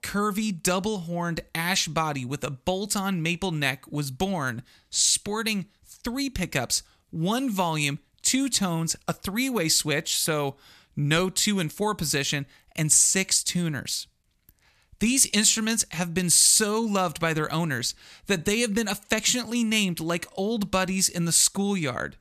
curvy, double horned ash body with a bolt on maple neck was born, sporting three pickups, one volume, two tones, a three way switch, so no two and four position, and six tuners. These instruments have been so loved by their owners that they have been affectionately named like old buddies in the schoolyard,